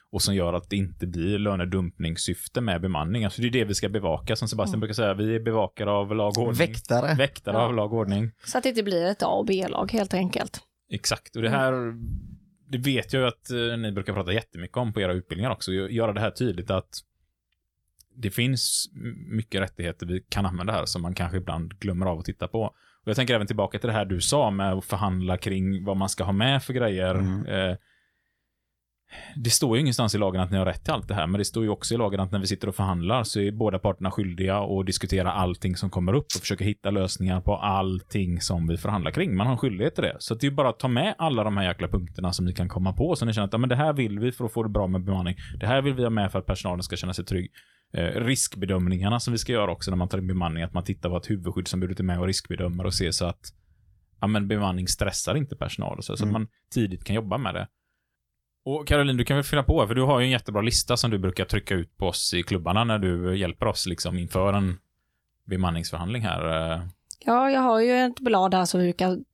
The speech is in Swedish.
och som gör att det inte blir lönedumpningssyfte med bemanning. Alltså det är det vi ska bevaka, som Sebastian mm. brukar säga. Vi är bevakare av lagordning. Väktare. Väktare ja. av lagordning. Så att det inte blir ett A och B-lag helt enkelt. Exakt, och det här det vet jag ju att ni brukar prata jättemycket om på era utbildningar också. Att göra det här tydligt att det finns mycket rättigheter vi kan använda här som man kanske ibland glömmer av att titta på. Och Jag tänker även tillbaka till det här du sa med att förhandla kring vad man ska ha med för grejer. Mm. Det står ju ingenstans i lagen att ni har rätt till allt det här, men det står ju också i lagen att när vi sitter och förhandlar så är båda parterna skyldiga att diskutera allting som kommer upp och försöka hitta lösningar på allting som vi förhandlar kring. Man har en skyldighet till det. Så det är bara att ta med alla de här jäkla punkterna som ni kan komma på, så ni känner att ja, men det här vill vi för att få det bra med bemanning. Det här vill vi ha med för att personalen ska känna sig trygg. Eh, riskbedömningarna som vi ska göra också när man tar in bemanning, att man tittar på att huvudskyddsombudet är med och riskbedömer och ser så att ja, men bemanning stressar inte personal, och så, mm. så att man tidigt kan jobba med det. Och Caroline, du kan väl fylla på för du har ju en jättebra lista som du brukar trycka ut på oss i klubbarna när du hjälper oss liksom inför en bemanningsförhandling här. Ja, jag har ju ett blad där som vi brukar